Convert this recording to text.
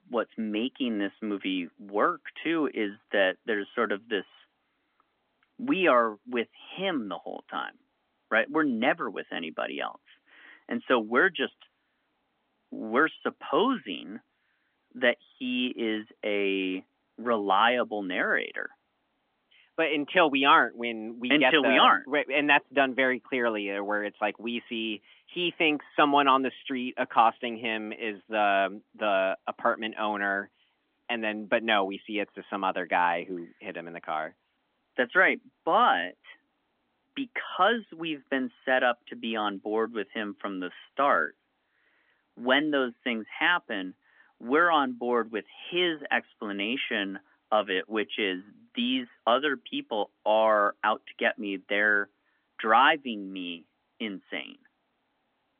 what's making this movie work too is that there's sort of this we are with him the whole time right we're never with anybody else and so we're just we're supposing that he is a reliable narrator but until we aren't, when we until get. Until we aren't. Right, and that's done very clearly, where it's like we see, he thinks someone on the street accosting him is the, the apartment owner. And then, but no, we see it's just some other guy who hit him in the car. That's right. But because we've been set up to be on board with him from the start, when those things happen, we're on board with his explanation. Of it, which is these other people are out to get me. They're driving me insane.